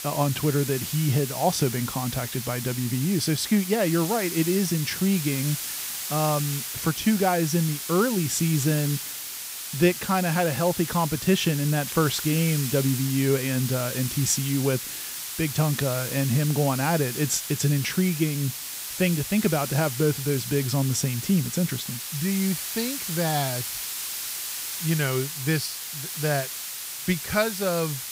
uh, on Twitter that he had also been contacted by WVU. So, Scoot, yeah, you're right. It is intriguing um, for two guys in the early season. That kind of had a healthy competition in that first game, WVU and uh, and TCU with Big Tonka and him going at it. It's it's an intriguing thing to think about to have both of those bigs on the same team. It's interesting. Do you think that you know this th- that because of